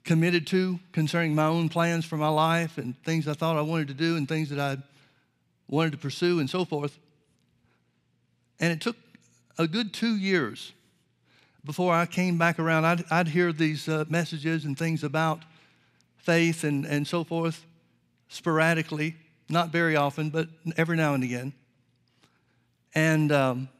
Committed to concerning my own plans for my life and things I thought I wanted to do and things that I wanted to pursue and so forth. And it took a good two years before I came back around. I'd, I'd hear these uh, messages and things about faith and, and so forth sporadically, not very often, but every now and again. And um,